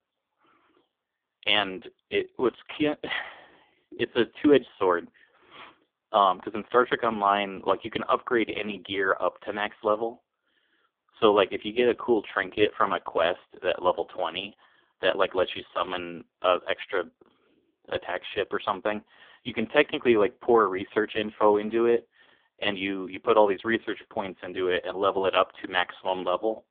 and it what's cu- it's a two edged sword. Because um, in Star Trek Online, like you can upgrade any gear up to max level. So like if you get a cool trinket from a quest at level twenty, that like lets you summon an extra attack ship or something, you can technically like pour research info into it. And you, you put all these research points into it and level it up to maximum level.